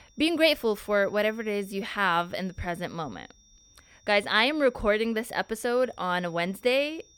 being grateful for whatever it is you have in the present moment. Guys, I am recording this episode on a Wednesday,